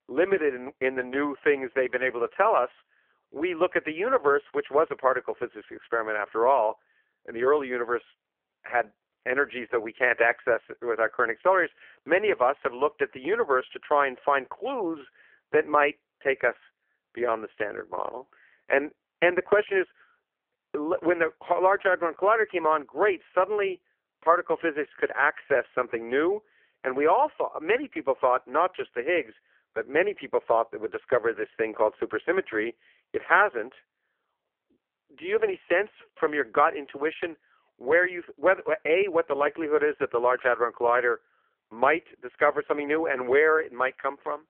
Limited in, in the new things they've been able to tell us, we look at the universe, which was a particle physics experiment after all. And the early universe had energies that we can't access with our current accelerators. Many of us have looked at the universe to try and find clues that might take us beyond the standard model. And and the question is, when the Large Hadron Collider came on, great, suddenly particle physics could access something new. And we all thought, many people thought, not just the Higgs. Many people thought that would discover this thing called supersymmetry. It hasn't. Do you have any sense from your gut intuition where you whether, A, what the likelihood is that the Large Hadron Collider might discover something new and where it might come from?